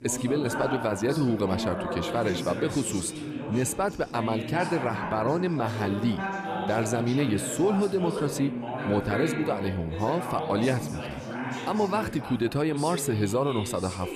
اسکیبل نسبت به وضعیت حقوق بشر تو کشورش و به خصوص نسبت به عملکرد رهبران محلی در زمینه صلح و دموکراسی معترض بود و علیه اونها فعالیت میکرد اما وقتی کودتای مارس